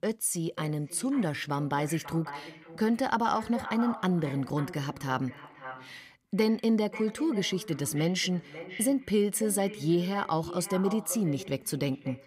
Ötzi einen Zunderschwamm bei sich trug, könnte aber auch noch einen anderen Grund gehabt haben. Denn in der Kulturgeschichte des Menschen sind Pilze seit jeher auch aus der Medizin nicht wegzudenken.